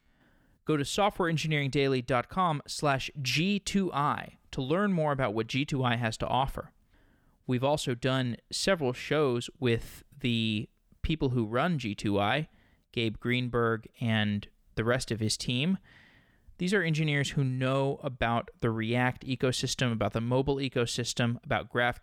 go to softwareengineeringdaily.com slash g2i to learn more about what g2i has to offer. we've also done several shows with the people who run g2i, gabe greenberg and The rest of his team. These are engineers who know about the React ecosystem, about the mobile ecosystem, about